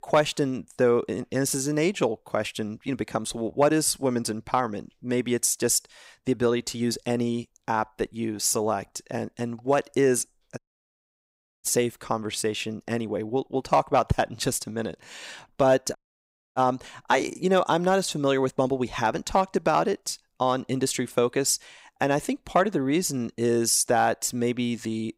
question, though, and this is an age-old question, you know, becomes: well, What is women's empowerment? Maybe it's just the ability to use any app that you select, and, and what is a safe conversation anyway? We'll, we'll talk about that in just a minute. But um, I, you know, I'm not as familiar with Bumble. We haven't talked about it on Industry Focus, and I think part of the reason is that maybe the